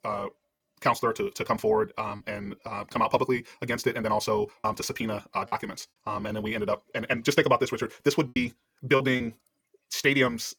Uh, Counselor to to come forward um, and uh, come out publicly against it, and then also um, to subpoena uh, documents. Um, and then we ended up and and just think about this, Richard. This would be building stadiums